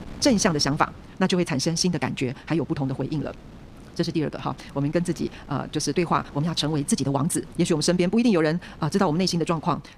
正向的想法。那就会产生新的感觉，还有不同的回应了。这是第二个哈，我们跟自己呃，就是对话。我们要成为自己的王子。也许我们身边不一定有人啊、呃，知道我们内心的状况